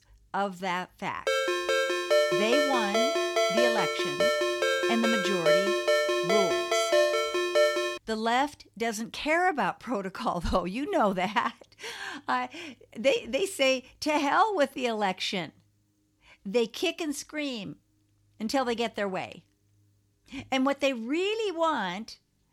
of that fact. They won the election and the majority rules. The left doesn't care about protocol though, you know that. Uh, they, they say to hell with the election. They kick and scream until they get their way. And what they really want